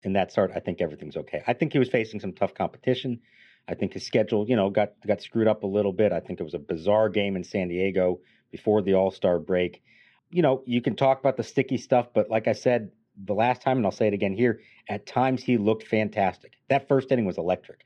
in that start, I think everything's okay. I think he was facing some tough competition. I think his schedule, you know, got got screwed up a little bit. I think it was a bizarre game in San Diego before the all-star break. You know, you can talk about the sticky stuff, but like I said the last time, and I'll say it again here: at times he looked fantastic. That first inning was electric;